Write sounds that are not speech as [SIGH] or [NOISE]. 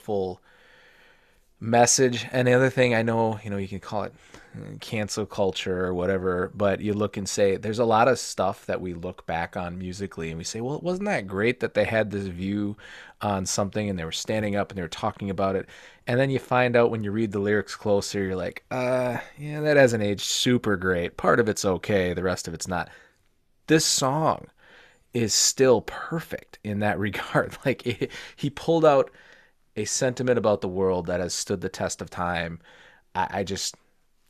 message and the other thing i know you know you can call it cancel culture or whatever, but you look and say, there's a lot of stuff that we look back on musically and we say, well, wasn't that great that they had this view on something and they were standing up and they were talking about it. And then you find out when you read the lyrics closer, you're like, uh, yeah, that hasn't aged super great. Part of it's okay. The rest of it's not. This song is still perfect in that regard. [LAUGHS] like it, he pulled out a sentiment about the world that has stood the test of time. I, I just,